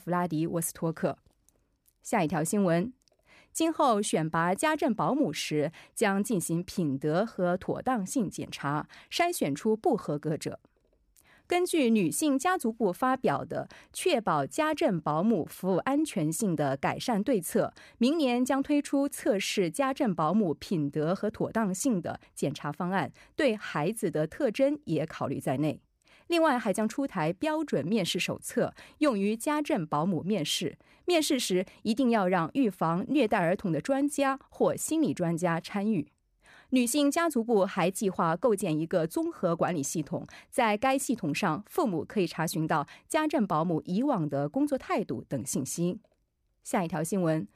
弗拉迪沃斯托克。下一条新闻。今后选拔家政保姆时，将进行品德和妥当性检查，筛选出不合格者。根据女性家族部发表的“确保家政保姆服务安全性的改善对策”，明年将推出测试家政保姆品德和妥当性的检查方案，对孩子的特征也考虑在内。另外，还将出台标准面试手册，用于家政保姆面试。面试时一定要让预防虐待儿童的专家或心理专家参与。女性家族部还计划构建一个综合管理系统，在该系统上，父母可以查询到家政保姆以往的工作态度等信息。下一条新闻